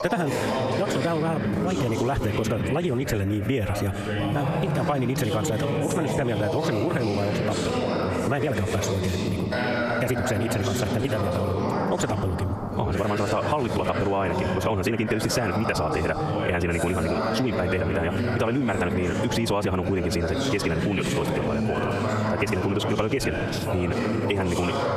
Tätähän jaksoa tähän on vähän vaikea niin kuin lähteä, koska laji on itselle niin vieras. Ja mä pitkään painin itseni kanssa, että onko mä nyt sitä mieltä, että onko se nyt urheilu vai onko se tappelu. Ja mä en vieläkään ole päässyt oikein. Niin kuin Käsitykseen Itseni kanssa, että mitä mieltä olen. Onko se tappeluukin? Onhan se varmaan sellaista hallittua tappelua ainakin, koska onhan siinäkin tietysti säännöt, mitä saa tehdä. Eihän siinä niin kuin, ihan suin niin päin tehdä mitään. Ja mitä olen ymmärtänyt, niin yksi iso asiahan on kuitenkin siinä se keskinäinen kunnioitus toista kilpailijaa kohtaan. Tai keskinäinen kunnioitus kilpailun kesken. Niin eihän niin kuin